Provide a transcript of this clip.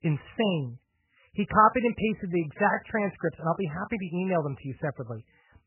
insane. He copied and pasted the exact transcripts, and I'll be happy to email them to you separately.